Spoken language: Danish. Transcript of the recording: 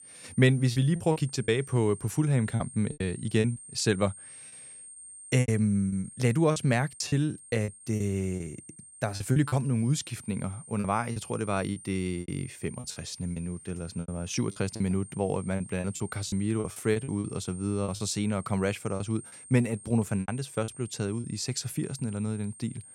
Men hvis vi lige prøver at kigge tilbage på på Fulham kampen øh, igen selv. Øh, ehm, du også mærke til at øh, der selvfølgelig kom nogle udskiftninger undervejs. Jeg tror det var i det 65. minut eller sådan noget, var det 67. minut, hvor man blandt andet tog Casemiro og Fred ud og så videre, og så senere kom Rashford også ud. Men at Bruno Fernandes først blev taget ud i 86. eller noget i den del.